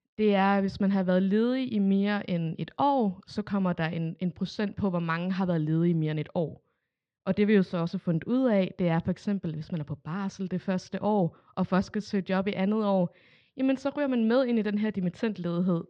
Det er, hvis man har været ledig i mere end et år, så kommer der en, en procent på, hvor mange har været ledige i mere end et år. Og det vil jo så også fundet ud af, det er for eksempel, hvis man er på barsel det første år, og først skal søge job i andet år, jamen så ryger man med ind i den her dimittent ledighed.